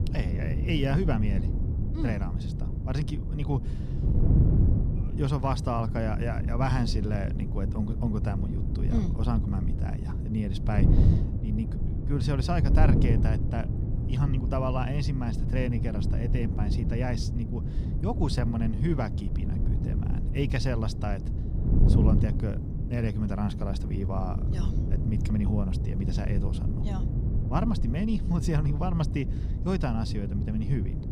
Ei, ei, ei jää hyvä mieli treenaamisesta, mm. varsinkin niin kuin, jos on vasta alka ja, ja, ja vähän silleen, niin kuin, että onko, onko tämä mun juttu ja mm. osaanko mä mitään ja, ja niin edespäin, niin, niin kyllä se olisi aika tärkeää, että Ihan niin kuin tavallaan ensimmäistä treenikerrasta eteenpäin siitä jäisi niin kuin joku semmoinen hyvä kipinä kytemään. Eikä sellaista, että sulla on, 40 ranskalaista viivaa, Joo. että mitkä meni huonosti ja mitä sä et osannut. Joo. Varmasti meni, mutta siellä on niin kuin varmasti joitain asioita, mitä meni hyvin.